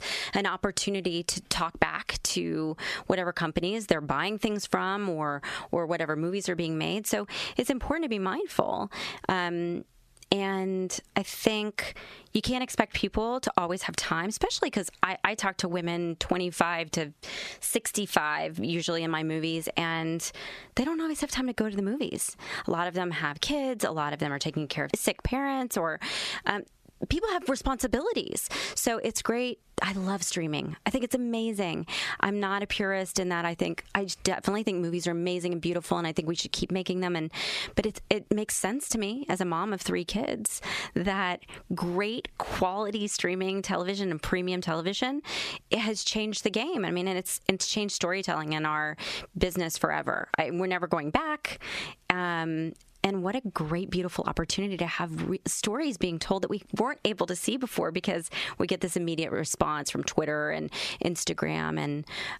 an opportunity to talk back to whatever companies they're buying things from or or whatever movies are being made so it's important to be mindful um and i think you can't expect people to always have time, especially because I, I talk to women 25 to 65 usually in my movies, and they don't always have time to go to the movies. A lot of them have kids, a lot of them are taking care of sick parents or. Um, People have responsibilities, so it's great. I love streaming. I think it's amazing. I'm not a purist in that. I think I just definitely think movies are amazing and beautiful, and I think we should keep making them. And but it's, it makes sense to me as a mom of three kids that great quality streaming television and premium television it has changed the game. I mean, and it's it's changed storytelling in our business forever. I, we're never going back. Um and what a great beautiful opportunity to have re- stories being told that we weren't able to see before because we get this immediate response from twitter and instagram and